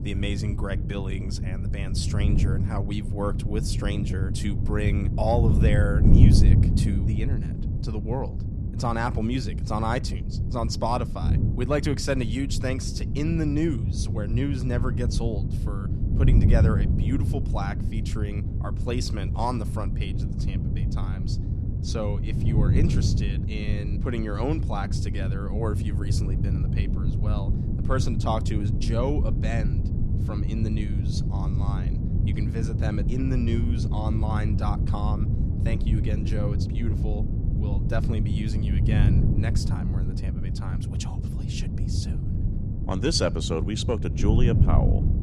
the amazing Greg Billings and the band Stranger and how we've worked with Stranger to bring all of their music to the internet, to the world. It's on Apple Music, it's on iTunes, it's on Spotify. We'd like to extend a huge thanks to In the News where news never gets old for Putting together a beautiful plaque featuring our placement on the front page of the Tampa Bay Times. So, if you are interested in putting your own plaques together, or if you've recently been in the paper as well, the person to talk to is Joe Abend from In the News Online. You can visit them at inthenewsonline.com. Thank you again, Joe. It's beautiful. We'll definitely be using you again next time we're in the Tampa Bay Times, which hopefully should be soon. On this episode, we spoke to Julia Powell.